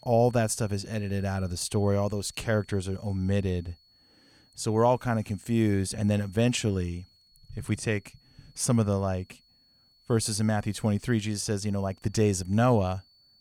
all that stuff is edited out of the story, all those characters are omitted, so we're all kind of confused, and then eventually if we take some of the like verses in matthew 23 jesus says you know like the days of noah